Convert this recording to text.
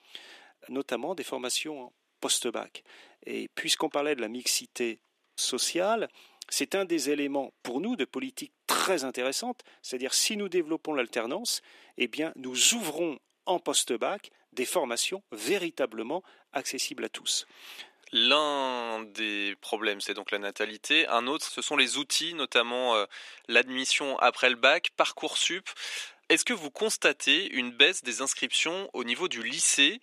notamment des formations en post-bac. Et puisqu'on parlait de la mixité sociale, c'est un des éléments pour nous de politique très intéressante, c'est-à-dire si nous développons l'alternance, eh bien nous ouvrons en post-bac des formations véritablement accessibles à tous. L'un des problèmes, c'est donc la natalité. Un autre, ce sont les outils, notamment euh, l'admission après le bac, parcoursup. Est-ce que vous constatez une baisse des inscriptions au niveau du lycée?